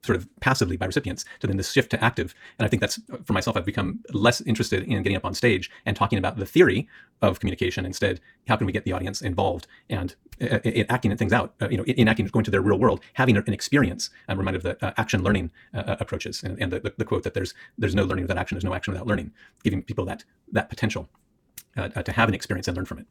sort of Passively by recipients to so then this shift to active, and I think that's for myself. I've become less interested in getting up on stage and talking about the theory of communication. Instead, how can we get the audience involved and uh, in acting things out? Uh, you know, in, in acting, going to their real world, having an experience. I'm reminded of the uh, action learning uh, uh, approaches and, and the, the the quote that there's. There's no learning without action. There's no action without learning. Giving people that that potential uh, uh, to have an experience and learn from it.